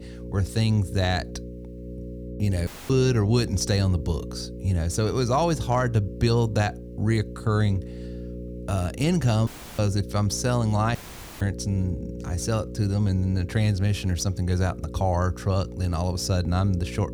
were things that, you know, would or wouldn't stay on the books, you know. So it was always hard to build that reoccurring. Uh, income because if i'm selling life insurance and i sell it to them and the transmission or something goes out in the car or truck then all of a sudden i'm the short